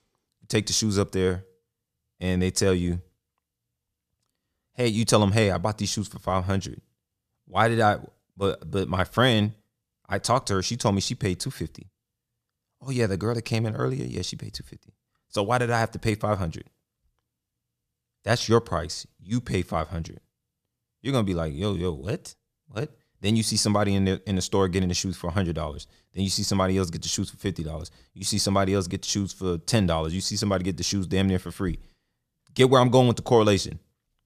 Take the shoes up there and they tell you Hey, you tell them, "Hey, I bought these shoes for 500. Why did I but but my friend, I talked to her, she told me she paid 250." Oh yeah, the girl that came in earlier, yeah, she paid 250. So why did I have to pay 500? That's your price. You pay 500. You're going to be like, "Yo, yo, what? What?" Then you see somebody in the in the store getting the shoes for $100. Then you see somebody else get the shoes for $50. You see somebody else get the shoes for $10. You see somebody get the shoes damn near for free. Get where I'm going with the correlation.